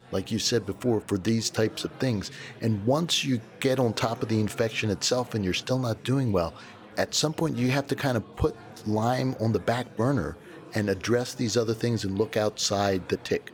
like you said before, for these types of things. And once you get on top of the infection itself, and you're still not doing well at some point you have to kind of put lime on the back burner and address these other things and look outside the tick